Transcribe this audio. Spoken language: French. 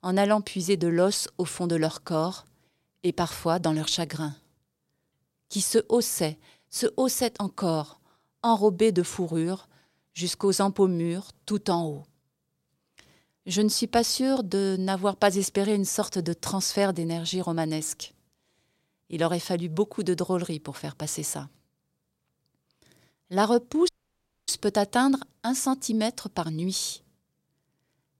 en allant puiser de l'os au fond de leur corps et parfois dans leur chagrin, qui se haussait, se haussait encore, enrobé de fourrure jusqu'aux empaumures tout en haut. Je ne suis pas sûre de n'avoir pas espéré une sorte de transfert d'énergie romanesque. Il aurait fallu beaucoup de drôlerie pour faire passer ça. La repousse peut atteindre 1 cm par nuit.